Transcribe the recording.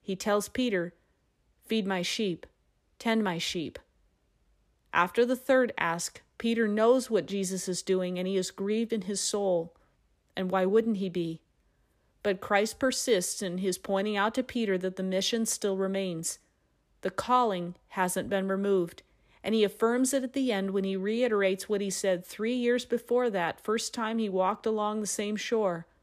he tells Peter, Feed my sheep, tend my sheep. After the third ask, Peter knows what Jesus is doing and he is grieved in his soul. And why wouldn't he be? But Christ persists in his pointing out to Peter that the mission still remains. The calling hasn't been removed. And he affirms it at the end when he reiterates what he said three years before that first time he walked along the same shore